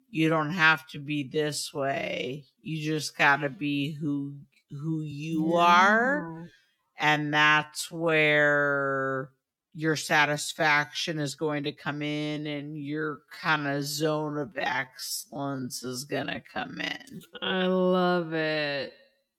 you don't have to be this way you just got to be who who you yeah. are and that's where your satisfaction is going to come in and your kind of zone of excellence is going to come in i love it